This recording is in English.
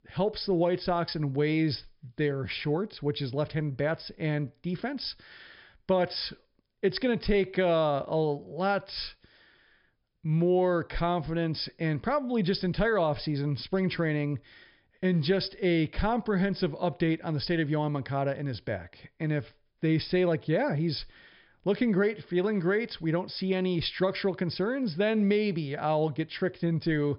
helps the white Sox and ways their shorts which is left-handed bats and defense but it's gonna take a, a lot more confidence and probably just entire offseason spring training, and just a comprehensive update on the state of Yoan Moncada in his back. And if they say like, yeah, he's looking great, feeling great, we don't see any structural concerns, then maybe I'll get tricked into